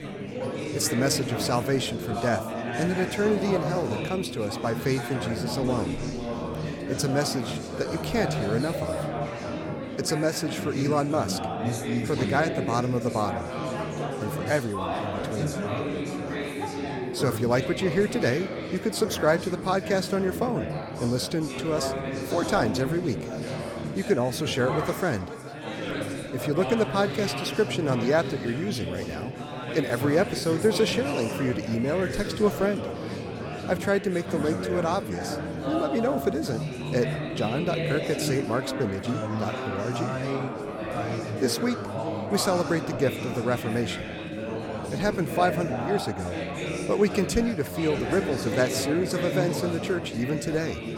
It's the message of salvation from death. And an eternity in hell that comes to us by faith in Jesus alone. It's a message that you can't hear enough of. It's a message for Elon Musk, for the guy at the bottom of the bottle, and for everyone in between. So if you like what you hear today, you can subscribe to the podcast on your phone and listen to us four times every week. You can also share it with a friend. If you look in the podcast description on the app that you're using right now, in every episode, there's a share link for you to email or text to a friend. I've tried to make the link to it obvious, and let me know if it isn't at john.kirk at This week, we celebrate the gift of the Reformation. It happened 500 years ago, but we continue to feel the ripples of that series of events in the Church even today.